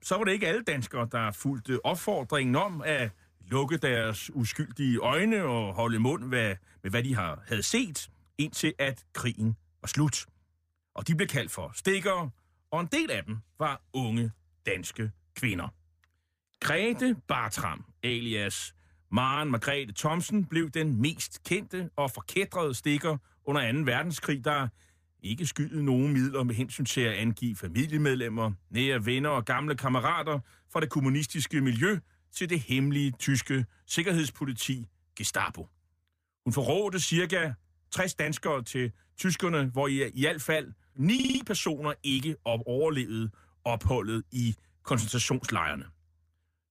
så var det ikke alle danskere, der fulgte opfordringen om at lukke deres uskyldige øjne og holde mund med, med hvad de havde set indtil at krigen var slut. Og de blev kaldt for stikker, og en del af dem var unge danske kvinder. Grete Bartram, alias Maren Margrethe Thomsen, blev den mest kendte og forkædrede stikker under 2. verdenskrig, der ikke skyldte nogen midler med hensyn til at angive familiemedlemmer, nære venner og gamle kammerater fra det kommunistiske miljø til det hemmelige tyske sikkerhedspoliti Gestapo. Hun forrådte cirka... 60 danskere til tyskerne, hvor i, i alt fald ni personer ikke op- overlevede opholdet i koncentrationslejrene.